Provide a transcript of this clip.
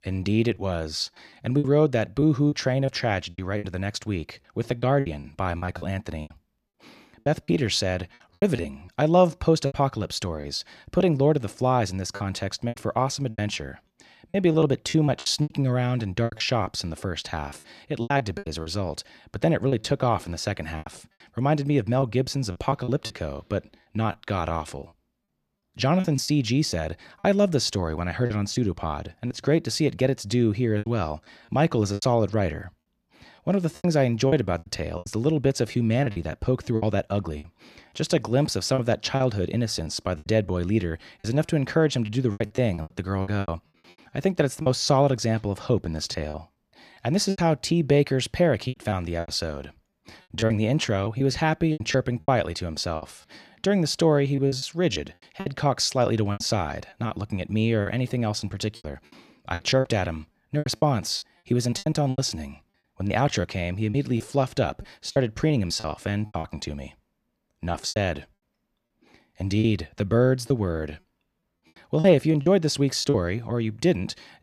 Indeed it was. And we rode that boohoo train of tragedy right into the next week with The Guardian by Michael Anthony. Beth Peters said Riveting. I love post apocalypse stories. Putting Lord of the Flies in this context made for awesome adventure. Maybe a little bit too much sneaking around in dark shops in the first half. It lagged a bit as a result, but then it really took off in the second half. Reminded me of Mel Gibson's Apocalyptico, but not god awful. Jonathan C.G. said, I love this story when I heard it on Pseudopod, and it's great to see it get its due here as well. Michael is a solid writer. One of the things I enjoyed about the tale is the little bits of humanity that poke through all that ugly. Just a glimpse of some of that childhood innocence by the dead boy leader is enough to encourage him to do the right thing and let the girl go. I think that it's the most solid example of hope in this tale. And this is how T. Baker's Parakeet found the episode. During the intro, he was happy and chirping quietly to himself. During the story, he was rigid, head cocked slightly to one side, not looking at me or anything else in particular. I chirped at him. No response. He was intent on listening. When the outro came, he immediately fluffed up, started preening himself, and talking to me. Nuff said. Indeed, the bird's the word. Well, hey, if you enjoyed this week's story, or you didn't,